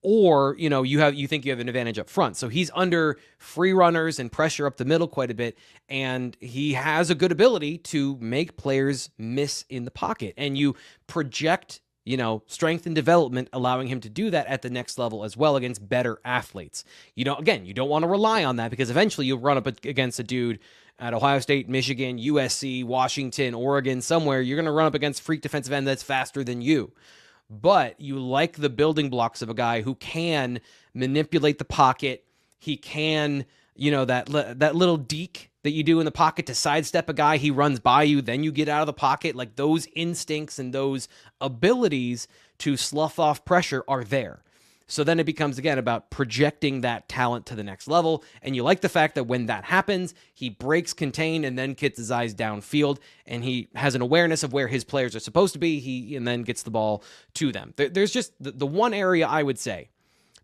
Or, you know, you have you think you have an advantage up front. So he's under free runners and pressure up the middle quite a bit. And he has a good ability to make players miss in the pocket. And you project. You know, strength and development allowing him to do that at the next level as well against better athletes. You know, again, you don't want to rely on that because eventually you'll run up against a dude at Ohio State, Michigan, USC, Washington, Oregon, somewhere. You're going to run up against freak defensive end that's faster than you. But you like the building blocks of a guy who can manipulate the pocket. He can, you know, that that little deke. That you do in the pocket to sidestep a guy, he runs by you, then you get out of the pocket. Like those instincts and those abilities to slough off pressure are there. So then it becomes again about projecting that talent to the next level. And you like the fact that when that happens, he breaks contain and then gets his eyes downfield and he has an awareness of where his players are supposed to be. He and then gets the ball to them. There, there's just the, the one area I would say.